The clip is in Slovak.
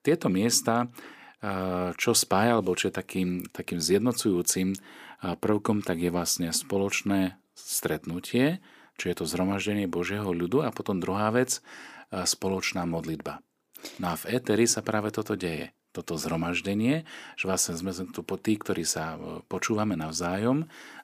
tieto miesta, čo spája, alebo čo je takým, takým, zjednocujúcim prvkom, tak je vlastne spoločné stretnutie, čo je to zhromaždenie Božieho ľudu a potom druhá vec, spoločná modlitba. No a v Eteri sa práve toto deje, toto zhromaždenie, že vlastne sme tu po tí, ktorí sa počúvame navzájom,